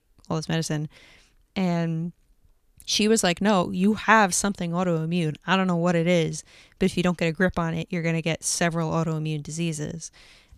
all this medicine? And she was like, No, you have something autoimmune. I don't know what it is, but if you don't get a grip on it, you're going to get several autoimmune diseases.